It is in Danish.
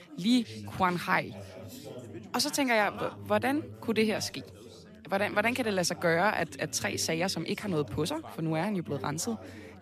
Li Quanhai. Og så tænker jeg, hvordan kunne det her ske? Hvordan, hvordan kan det lade sig gøre, at, at tre sager, som ikke har noget på sig, for nu er han jo blevet renset,